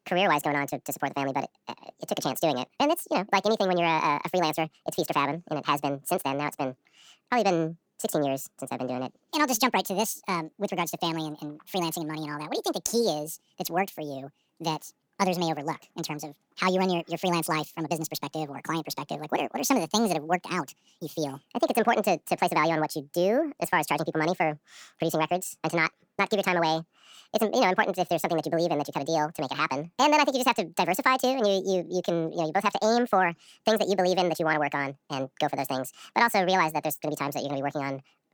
career wise going on to, to support the family, but it. Uh, it took a chance doing it and it's you know like anything when you're a, a, a freelancer it's feast or famine and it has been since then now it's been probably been 16 years since i've been doing it and i'll just jump right to this um, with regards to family and, and freelancing and money and all that what do you think the key is that's worked for you that others may overlook in terms of how you run your your freelance life from a business perspective or a client perspective like what are what are some of the things that have worked out you feel I think it's important to to place a value on what you do as far as charging people money for producing records and to not not give your time away it 's you know important if there 's something that you believe in that you cut a deal to make it happen, and then I think you just have to diversify too and you you you can you know you both have to aim for things that you believe in that you want to work on and go for those things but also realize that there's going to be times that you're going to be working on